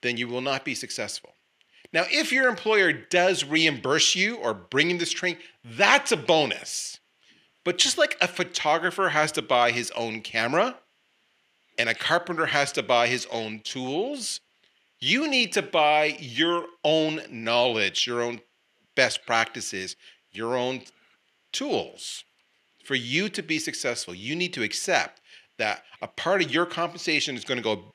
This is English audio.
then you will not be successful. Now, if your employer does reimburse you or bring in this train, that's a bonus. But just like a photographer has to buy his own camera and a carpenter has to buy his own tools, you need to buy your own knowledge, your own best practices, your own. Th- Tools for you to be successful. You need to accept that a part of your compensation is going to go